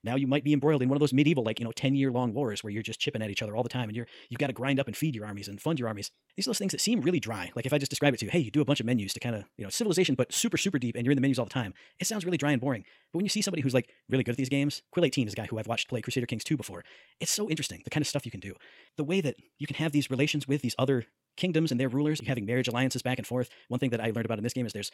now you might be embroiled in one of those medieval, like, you know, 10 year long wars where you're just chipping at each other all the time and you've you got to grind up and feed your armies and fund your armies. These are those things that seem really dry. Like if I just describe it to you, hey, you do a bunch of menus to kind of, you know, civilization, but super, super deep and you're in the menus all the time. It sounds really dry and boring. But when you see somebody who's like really good at these games, Quill18 is a guy who I've watched play Crusader Kings 2 before. It's so interesting the kind of stuff you can do. The way that you can have these relations with these other kingdoms and their rulers you having marriage alliances back and forth one thing that i learned about in this game is there's